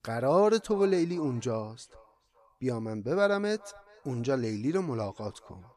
قرار تو و لیلی اونجاست بیا من ببرمت اونجا لیلی رو ملاقات کن